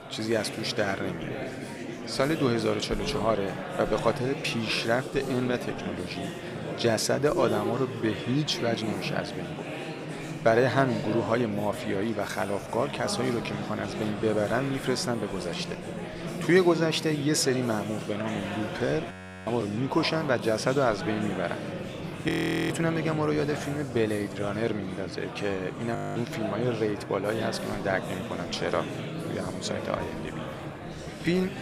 چیزی از توش در نمیاد سال 2044 و به خاطر پیشرفت ان و تکنولوژی جسد آدما رو به هیچ وجه نمیشه از بین برد برای همین گروه های مافیایی و خلافکار کسایی رو که میخوان از بین ببرن میفرستن به گذشته توی گذشته یه سری معمور به نام لوپر آدما رو میکشن و جسد رو از بین میبرن یه میتونم بگم ما رو یاد فیلم بلید رانر میندازه که اینم اون فیلم های ریت بالایی هست که من درک نمیکنم چرا توی همون سایت آی ام دی بی. فیلم